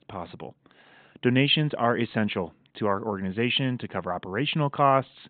possible. Donations are essential to our organization to cover operational costs